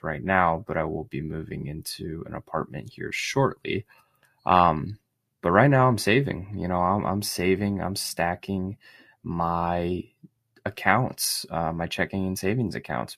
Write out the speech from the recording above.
right now, but I will be moving into an apartment here shortly. Um, but right now, I'm saving. You know, I'm, I'm saving, I'm stacking my accounts, uh, my checking and savings accounts,